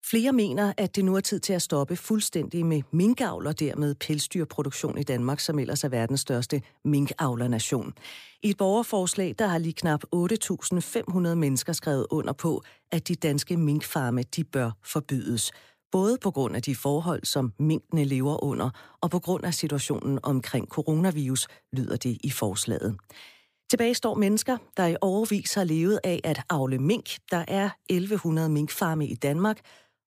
Flere mener, at det nu er tid til at stoppe fuldstændig med minkavl og dermed pelsdyrproduktion i Danmark, som ellers er verdens største minkavlernation. I et borgerforslag, der har lige knap 8.500 mennesker skrevet under på, at de danske minkfarme de bør forbydes både på grund af de forhold, som minkene lever under, og på grund af situationen omkring coronavirus, lyder det i forslaget. Tilbage står mennesker, der i årvis har levet af at afle mink. Der er 1100 minkfarme i Danmark,